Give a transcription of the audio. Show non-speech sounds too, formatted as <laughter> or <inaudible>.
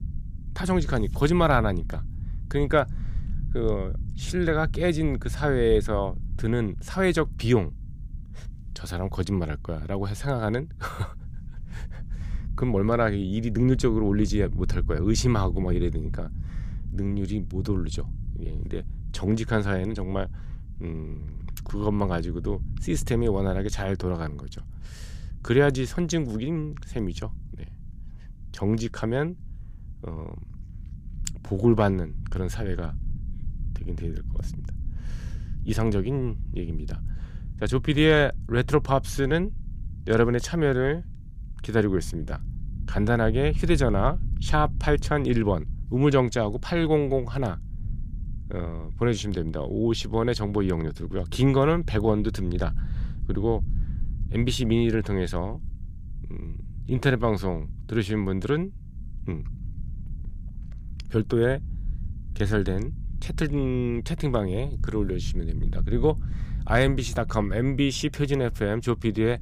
정직하니, 거짓말 안 하니까. 그러니까, 그, 신뢰가 깨진 그 사회에서 드는 사회적 비용. 저 사람 거짓말 할 거야. 라고 생각하는. <laughs> 그럼 얼마나 일이 능률적으로 올리지 못할 거야. 의심하고 막 이래야 되니까. 능률이 못올르죠 근데, 정직한 사회는 정말, 음, 그것만 가지고도 시스템이 원활하게 잘 돌아가는 거죠. 그래야지 선진국인 셈이죠. 정직하면, 어 복을 받는 그런 사회가 되긴 될것 같습니다. 이상적인 얘기입니다. 자, 조피디의 레트로팝스는 여러분의 참여를 기다리고 있습니다. 간단하게 휴대 전화 샵8 0 1번 우물정자하고 800 하나 어, 보내 주시면 됩니다. 5 0원의 정보 이용료 들고요. 긴 거는 100원도 듭니다. 그리고 MBC 미니를 통해서 음, 인터넷 방송 들으신 분들은 음 별도의 개설된 채팅, 채팅방에 글을 올려주시면 됩니다. 그리고 imbc.com, mbc표진fm, 조피디의